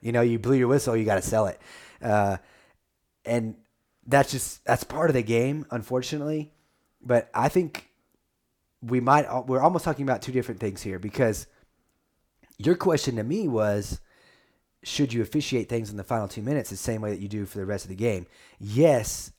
you know you blew your whistle you got to sell it uh and that's just that's part of the game unfortunately but i think we might we're almost talking about two different things here because your question to me was should you officiate things in the final 2 minutes the same way that you do for the rest of the game yes